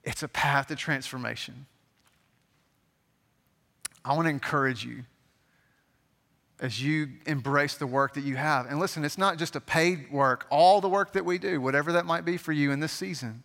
it's a path to transformation. I want to encourage you. As you embrace the work that you have. And listen, it's not just a paid work, all the work that we do, whatever that might be for you in this season,